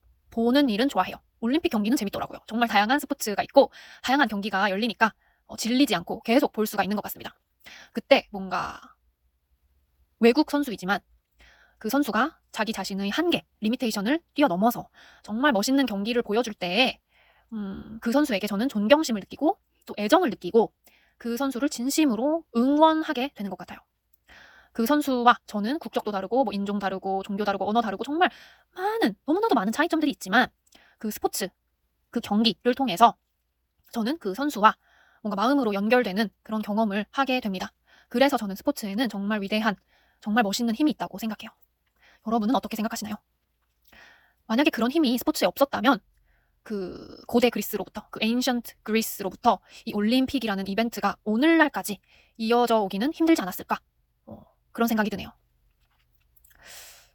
보는 일은 좋아해요. 올림픽 경기는 재밌더라고요. 정말 다양한 스포츠가 있고, 다양한 경기가 열리니까, 질리지 않고 계속 볼 수가 있는 것 같습니다. 그때 뭔가 외국 선수이지만 그 선수가 자기 자신의 한계, 리미테이션을 뛰어넘어서 정말 멋있는 경기를 보여줄 때에 음, 그 선수에게 저는 존경심을 느끼고 또 애정을 느끼고 그 선수를 진심으로 응원하게 되는 것 같아요. 그 선수와 저는 국적도 다르고, 뭐 인종 다르고, 종교 다르고, 언어 다르고, 정말 많은, 너무나도 많은 차이점들이 있지만, 그 스포츠, 그 경기를 통해서 저는 그 선수와 뭔가 마음으로 연결되는 그런 경험을 하게 됩니다. 그래서 저는 스포츠에는 정말 위대한 정말 멋있는 힘이 있다고 생각해요. 여러분은 어떻게 생각하시나요? 만약에 그런 힘이 스포츠에 없었다면, 그 고대 그리스로부터, 그 애니션트 그리스로부터 이 올림픽이라는 이벤트가 오늘날까지 이어져 오기는 힘들지 않았을까? 그런 생각이 드네요.